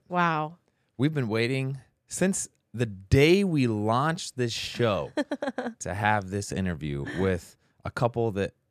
Wow. We've been waiting since the day we launched this show to have this interview with a couple that